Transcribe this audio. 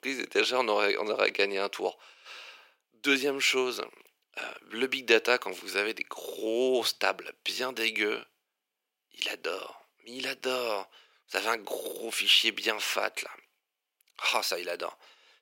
Et déjà, on aurait, on aurait gagné un tour. Deuxième chose, euh, le Big Data, quand vous avez des gros tables bien dégueu, il adore. Mais il adore. Vous avez un gros fichier bien fat, là. Ah oh, ça, il adore.